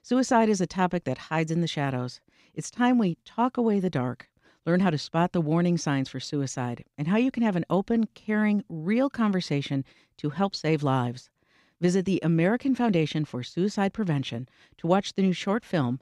suicide is a topic that hides in the shadows it's time we talk away the dark learn how to spot the warning signs for suicide and how you can have an open caring real conversation to help save lives visit the american foundation for suicide prevention to watch the new short film